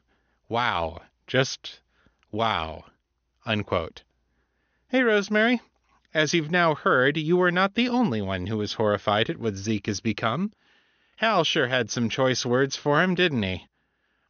Wow. Just wow. Unquote hey rosemary as you've now heard you were not the only one who was horrified at what zeke has become. hal sure had some choice words for him didn't he